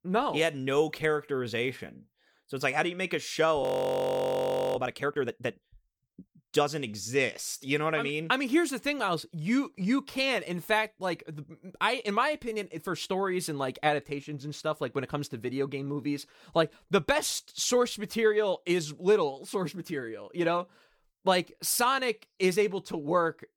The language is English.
No, he had no characterization. So it's like, how do you make a show about a character that that? doesn't exist you know what I mean, I mean i mean here's the thing miles you you can in fact like the, i in my opinion for stories and like adaptations and stuff like when it comes to video game movies like the best source material is little source material you know like sonic is able to work